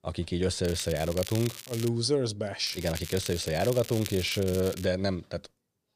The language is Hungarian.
akik így össze-össze járogatunk. A losers bash. Igen, akik össze-össze járogatunk, és, de nem, tehát